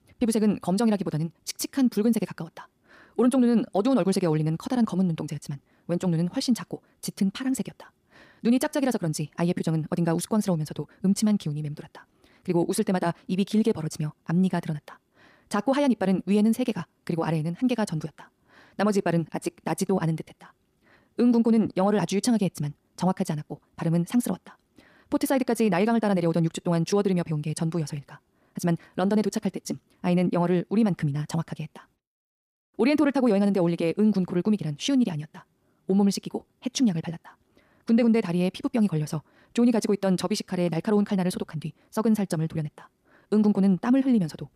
피부색은 검정이라기보다는 칙칙한 붉은색에 가까웠다. 오른쪽 눈은 어두운 얼굴색에 어울리는 커다란 검은 눈동자였지만 왼쪽 눈은 훨씬 작고 짙은 파랑색이었다. 눈이 짝짝이라서 그런지 아이의 표정은 어딘가 우스꽝스러우면서도 음침한 기운이 맴돌았다. 그리고 웃을 때마다 입이 길게 벌어지며 앞니가 드러났다. 작고 하얀 이빨은 위에는 세 개가, 그리고 아래에는 한 개가 전부였다. 나머지 이빨은 아직 나지도 않은 듯 했다. 응, 군, 코는 영어를 아주 유창하게 했지만 정확하지 않았고 발음은 상스러웠다. 포트사이드까지 나일강을 따라 내려오던 6주 동안 주어들으며 배운 게 전부여서일까. 하지만 런던에 도착할 때쯤 아이는 영어를 우리만큼이나 정확하게 했다. 오리엔트호를 타고 여행하는데 어울리게 은군코를 꾸미기란 쉬운 일이 아니었다. 온몸을 씻기고 해충약을 발랐다. 군데군데 다리에 피부병이 걸려서 존이 가지고 있던 접이식 칼에 날카로운 칼날을 소독한 뒤 썩은 살점을 도려냈다. 은군코는 땀을 흘리면서도